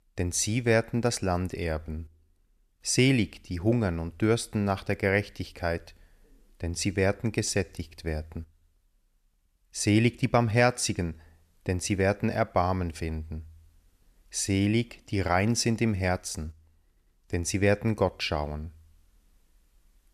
denn sie werden das Land erben, selig die Hungern und Dürsten nach der Gerechtigkeit, denn sie werden gesättigt werden, selig die Barmherzigen, denn sie werden Erbarmen finden, selig die Rein sind im Herzen, denn sie werden Gott schauen,